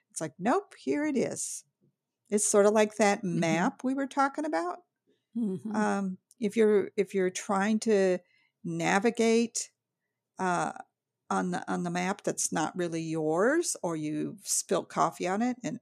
it's like nope here it is it's sort of like that map mm-hmm. we were talking about mm-hmm. um, if you're if you're trying to navigate uh, on the on the map that's not really yours or you've spilled coffee on it and